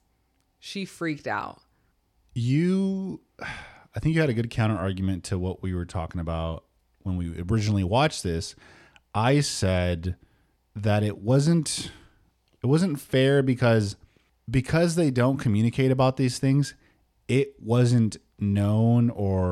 She freaked out. You I think you had a good counter argument to what we were talking about when we originally watched this. I said that it wasn't it wasn't fair because because they don't communicate about these things, it wasn't known or